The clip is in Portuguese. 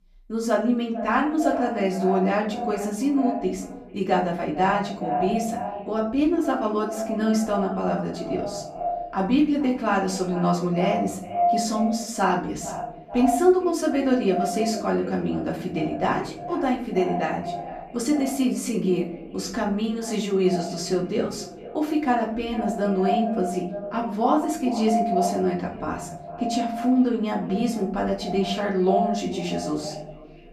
nos alimentarmos através do olhar de coisas inúteis, ligada à vaidade, cobiça, ou apenas a valores que não estão na palavra de Deus. A Bíblia declara sobre nós mulheres que somos sábias. Pensando com sabedoria, você escolhe o caminho da fidelidade ou da infidelidade? Você decide seguir os caminhos e juízos do seu Deus ou ficar apenas dando ênfase a vozes que dizem que você não é capaz, que te afundam em abismo para te deixar longe de Jesus?